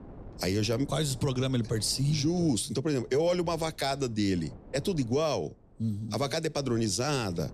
Aí eu já me quais os programas ele participa? Justo. Então por exemplo eu olho uma vacada dele. É tudo igual? Uhum. A vacada é padronizada. Uhum.